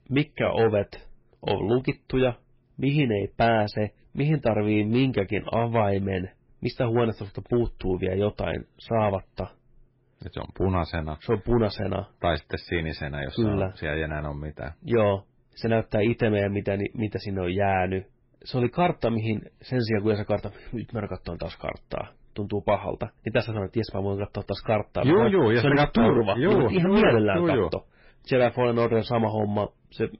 mikä ovet on lukittuja, mihin ei pääse, mihin tarvii, minkäkin avaimen... Mistä huoneistosta puuttuu vielä jotain saavatta? Että se on punasena Se on punaisena. Tai sitten sinisenä, jos on, siellä ei enää ole mitään. Joo, se näyttää itse meidän, mitä, mitä sinne on jäänyt. Se oli kartta, mihin sen sijaan, kun se kartta, nyt mä katsoin taas karttaa, tuntuu pahalta. Niin tässä sanoin, että jes, mä voin katsoa taas karttaa. Joo, se on, joo, Se, se, se on se kattoo, niin turva, juu, niin kuin, ihan joo, mielellään joo, katto. Joo. Siellä Fallen Order sama homma, se